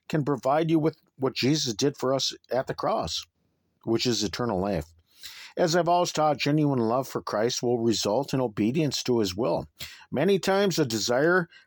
can provide you with what Jesus did for us at the cross, which is eternal life. As I've always taught, genuine love for Christ will result in obedience to His will. Many times, a desire